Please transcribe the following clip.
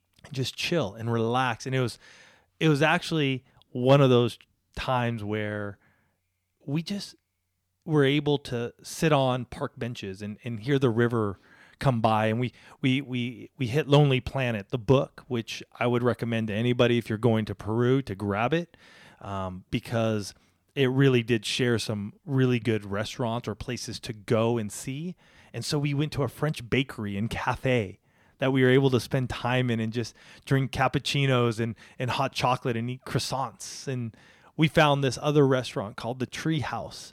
and just chill and relax and it was it was actually one of those times where we just were able to sit on park benches and and hear the river come by and we we we, we hit lonely planet the book which i would recommend to anybody if you're going to peru to grab it um, because it really did share some really good restaurants or places to go and see and so we went to a french bakery and cafe that we were able to spend time in and just drink cappuccinos and and hot chocolate and eat croissants and we found this other restaurant called the treehouse